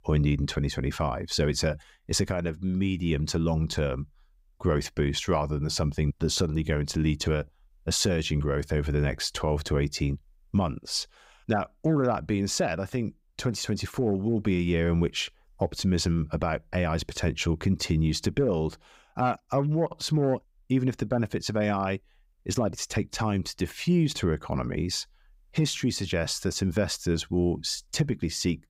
or indeed in 2025. So it's a it's a kind of medium to long term growth boost, rather than something that's suddenly going to lead to a a surging growth over the next 12 to 18 months. Now, all of that being said, I think 2024 will be a year in which optimism about AI's potential continues to build. Uh, and what's more, even if the benefits of AI is likely to take time to diffuse through economies, history suggests that investors will typically seek